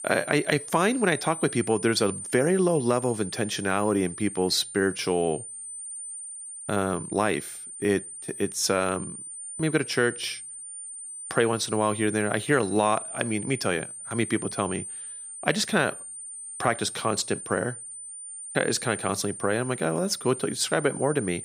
I, I find when I talk with people, there's a very low level of intentionality in people's spiritual um, life. It It's, um, I mean, I go to church, pray once in a while here and there. I hear a lot. I mean, let me tell you how many people tell me. I just kind of practice constant prayer, I just kind of constantly pray. I'm like, oh, well, that's cool. You Describe it more to me.